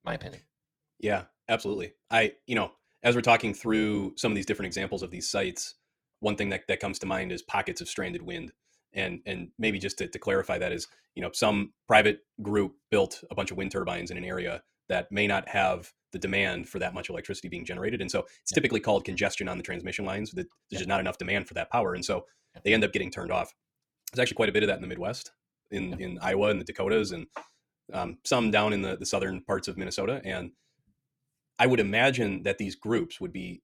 my opinion, yeah, absolutely. I you know, as we're talking through some of these different examples of these sites, one thing that that comes to mind is pockets of stranded wind and and maybe just to, to clarify that is you know some private group built a bunch of wind turbines in an area that may not have. The demand for that much electricity being generated, and so it's yep. typically called congestion on the transmission lines. That there's yep. just not enough demand for that power, and so yep. they end up getting turned off. There's actually quite a bit of that in the Midwest, in yep. in Iowa and the Dakotas, and um, some down in the the southern parts of Minnesota. And I would imagine that these groups would be